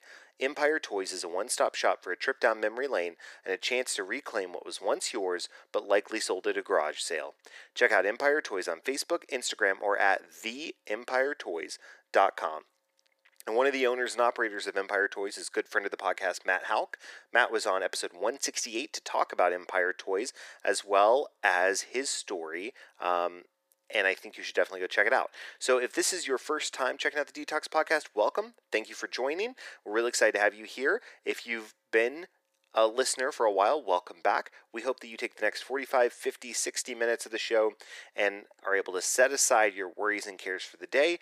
Empire Toys is a one stop shop for a trip down memory lane and a chance to reclaim what was once yours but likely sold at a garage sale. Check out Empire Toys on Facebook, Instagram, or at theempiretoys.com and one of the owners and operators of empire toys is a good friend of the podcast matt halk matt was on episode 168 to talk about empire toys as well as his story um, and i think you should definitely go check it out so if this is your first time checking out the detox podcast welcome thank you for joining we're really excited to have you here if you've been a listener for a while welcome back we hope that you take the next 45 50 60 minutes of the show and are able to set aside your worries and cares for the day